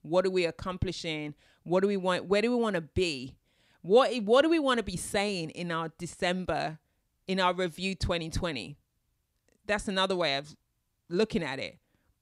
What are we accomplishing? What do we want? Where do we want to be? What what do we want to be saying in our December, in our review 2020? That's another way of looking at it.